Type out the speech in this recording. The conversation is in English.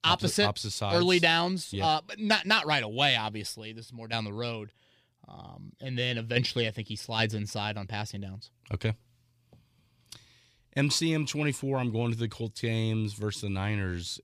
opposite, opposite sides. early downs. Yeah. Uh, but not not right away. Obviously, this is more down the road. Um, and then eventually, I think he slides inside on passing downs. Okay. MCM twenty four. I'm going to the Colts games versus the Niners